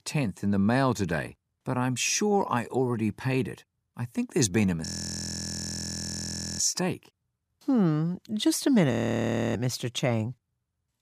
10th in the mail today, but I'm sure I already paid it. I think there's been a mistake. Hmm, just a minute, Mr. Chang.